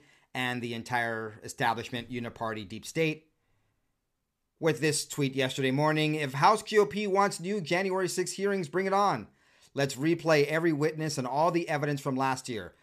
and the entire establishment, uniparty, deep state with this tweet yesterday morning if house gop wants new january 6 hearings bring it on let's replay every witness and all the evidence from last year